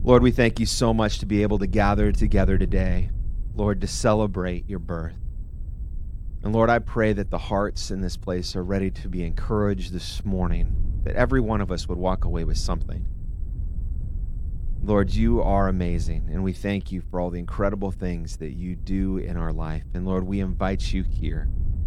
Lord, we thank you so much to be able to gather together today, Lord, to celebrate your birth. And Lord, I pray that the hearts in this place are ready to be encouraged this morning. That every one of us would walk away with something. Lord, you are amazing, and we thank you for all the incredible things that you do in our life. And Lord, we invite you here